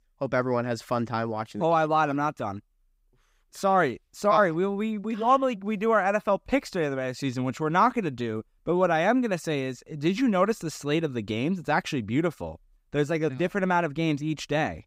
hope everyone has fun time watching oh i lied i'm not done sorry sorry oh. we normally we, we, like, we do our nfl picks today of the season which we're not going to do but what i am going to say is did you notice the slate of the games it's actually beautiful there's like a no. different amount of games each day